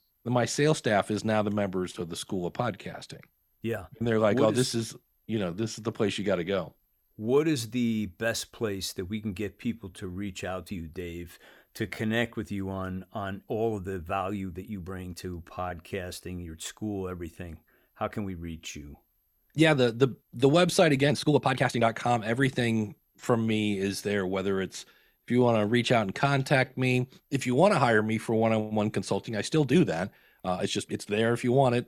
my sales staff is now the members of the school of podcasting yeah and they're like oh is, this is you know this is the place you got to go what is the best place that we can get people to reach out to you dave to connect with you on on all of the value that you bring to podcasting your school everything how can we reach you yeah the the, the website again school everything from me is there whether it's if you want to reach out and contact me if you want to hire me for one-on-one consulting i still do that uh, it's just, it's there if you want it.